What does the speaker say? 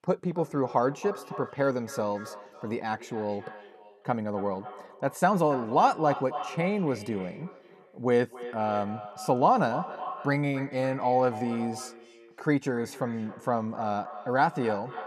put people through hardships to prepare themselves for the actual coming of the world that sounds a lot like what chain was doing with um, solana bringing in all of these creatures from from uh erathiel